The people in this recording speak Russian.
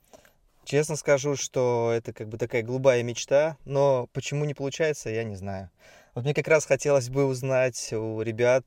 Честно скажу, что это как бы такая голубая мечта, но почему не получается, я не знаю. Вот мне как раз хотелось бы узнать у